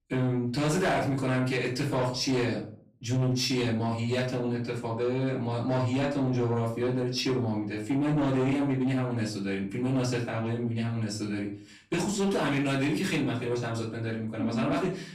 ام... تازه درک میکنم که اتفاق چیه جنوب چیه ماهیت اون اتفاق، ما... ماهیت اون جغرافیا داره چی به ما میده فیلم های نادری هم میبینی همون حسو دارین فیلم های ناصر تقوی هم میبینی همون حسو داری به خصوص تو امیر نادری که خیلی من خیلی باشم حمزات بنداری میکنم امه. مثلا وقتی